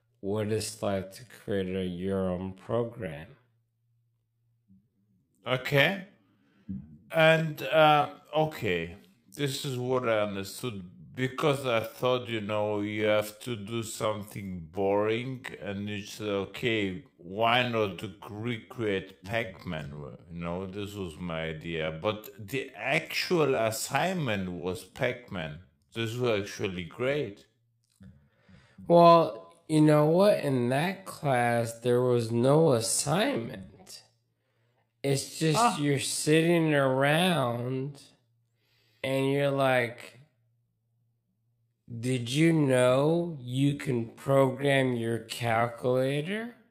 What it's like to create a, your own program. Okay. And uh, okay, this is what I understood because I thought, you know, you have to do something boring. And you said, okay, why not recreate Pac Man? You know, this was my idea. But the actual assignment was Pac Man. This was actually great. Well, you know what? In that class, there was no assignment. It's just ah. you're sitting around and you're like, did you know you can program your calculator?